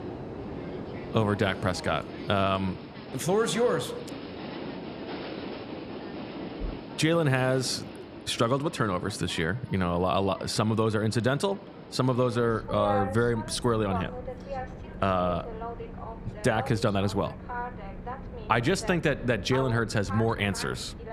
over Dak Prescott. Um the floor is yours. Jalen has struggled with turnovers this year. You know, a lot, a lot some of those are incidental. Some of those are, are very squarely on him. Uh, Dak has done that as well. I just think that, that Jalen Hurts has more answers